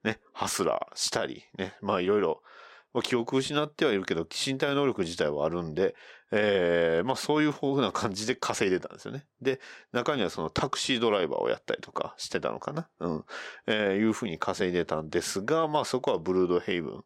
ね、ハスラーしたり、ね、まあ、いろいろ、記憶失ってはいるけど、身体能力自体はあるんで、ええー、まあそういう豊富な感じで稼いでたんですよね。で、中にはそのタクシードライバーをやったりとかしてたのかなうん、えー。いうふうに稼いでたんですが、まあそこはブルードヘイブン